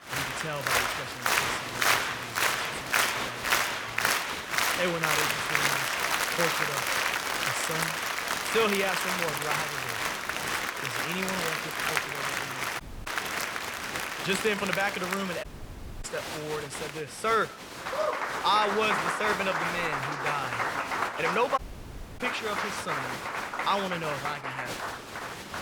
but he could tell by the expression on the faces of the attendees that this was something that nobody wanted to buy. they were not interested in this portrait of a son still he asked one more do i have a bid does anyone want this portrait of this man's son. just then from the back of the room an stepped forward and said this sir. I was the servant of the man who died. And if nobody picture of his son, I want to know if I can have it.